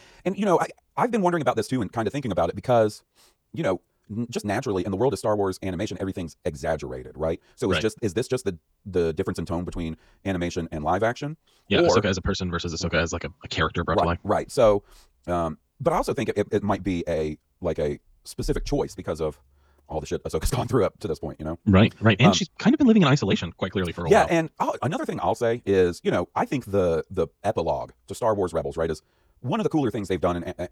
and you know i i've been wondering about this too and kind of thinking about it because you know just naturally in the world of star wars animation everything's exaggerated right so it's right. just is this just the the difference in tone between animation and live action. Yeah. Or, Ahsoka as a person versus Ahsoka as like a, a character brought right, to life. Right. So um but I also think it, it it might be a like a specific choice because of all the shit Ahsoka's gone through up to this point, you know? Right. Right. And um, she's kind of been living in isolation quite clearly for a yeah, while. Yeah. And I'll, another thing I'll say is, you know, I think the the Epilogue to Star Wars Rebels, right? Is one of the cooler things they've done in a- a-